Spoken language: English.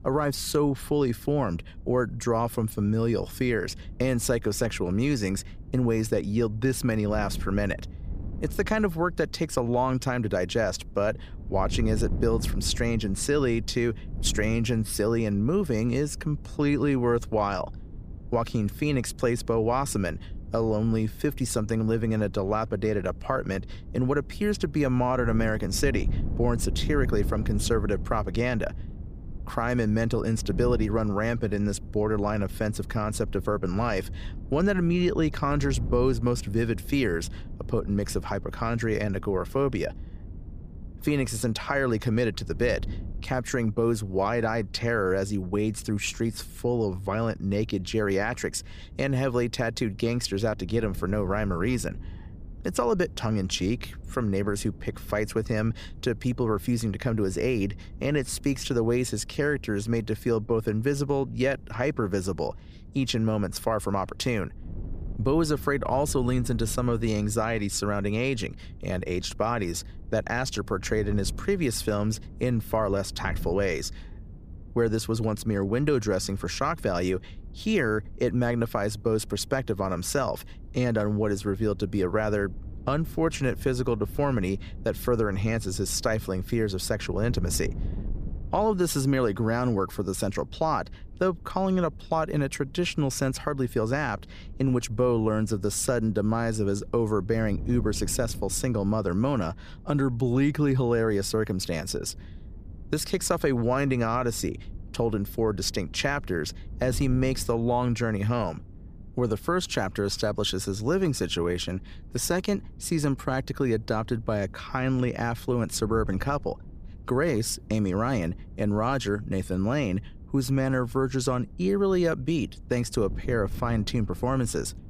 arrive so fully formed or draw from familial fears and psychosexual musings in ways that yield this many laughs per minute. it's the kind of work that takes a long time to digest, but watching as it builds from strange and silly to strange and silly and moving is completely worthwhile. joaquin phoenix plays bo wasserman. A lonely 50 something living in a dilapidated apartment in what appears to be a modern American city, born satirically from conservative propaganda. Crime and mental instability run rampant in this borderline offensive concept of urban life, one that immediately conjures Bo's most vivid fears, a potent mix of hypochondria and agoraphobia. Phoenix is entirely committed to the bit. Capturing Bo's wide eyed terror as he wades through streets full of violent naked geriatrics and heavily tattooed gangsters out to get him for no rhyme or reason. It's all a bit tongue in cheek, from neighbors who pick fights with him to people refusing to come to his aid, and it speaks to the ways his character is made to feel both invisible yet hyper visible, each in moments far from opportune bo is afraid also leans into some of the anxieties surrounding aging and aged bodies that astor portrayed in his previous films in far less tactful ways where this was once mere window dressing for shock value here it magnifies bo's perspective on himself and on what is revealed to be a rather unfortunate physical deformity that further enhances his stifling fears of sexual intimacy all of this is merely groundwork for the central plot, though calling it a plot in a traditional sense hardly feels apt, in which Bo learns of the sudden demise of his overbearing, uber successful single mother, Mona, under bleakly hilarious circumstances. This kicks off a winding odyssey, told in four distinct chapters, as he makes the long journey home. Where the first chapter establishes his living situation, the second sees him practically adopted by a kindly, affluent suburban couple. Grace, Amy Ryan, and Roger, Nathan Lane, whose manner verges on eerily upbeat thanks to a pair of fine tuned performances.